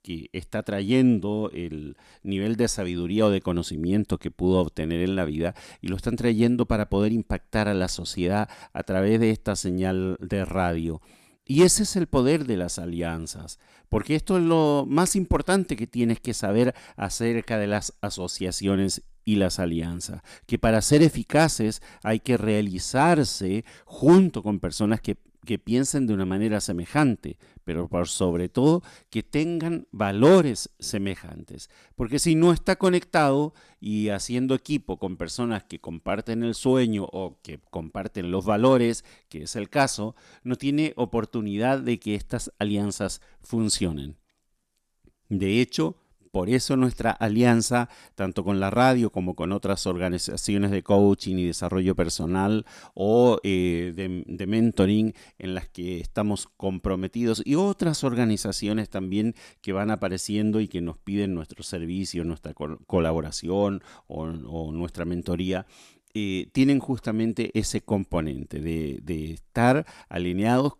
que está trayendo el nivel de sabiduría o de conocimiento que pudo obtener en la vida y lo están trayendo para poder impactar a la sociedad a través de esta señal de radio. Y ese es el poder de las alianzas, porque esto es lo más importante que tienes que saber acerca de las asociaciones y las alianzas, que para ser eficaces hay que realizarse junto con personas que... Que piensen de una manera semejante, pero por sobre todo que tengan valores semejantes. Porque si no está conectado y haciendo equipo con personas que comparten el sueño o que comparten los valores, que es el caso, no tiene oportunidad de que estas alianzas funcionen. De hecho,. Por eso nuestra alianza, tanto con la radio como con otras organizaciones de coaching y desarrollo personal o eh, de, de mentoring en las que estamos comprometidos y otras organizaciones también que van apareciendo y que nos piden nuestro servicio, nuestra colaboración o, o nuestra mentoría, eh, tienen justamente ese componente de, de estar alineados